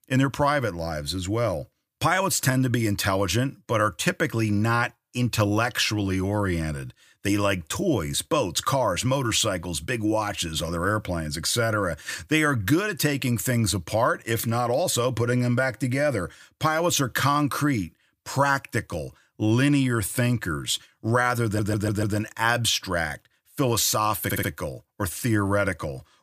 in their private lives as well. Pilots tend to be intelligent, but are typically not intellectually oriented. They like toys, boats, cars, motorcycles, big watches, other airplanes, etc. They are good at taking things apart, if not also putting them back together. Pilots are concrete, practical. Linear thinkers rather than abstract, philosophical, or theoretical.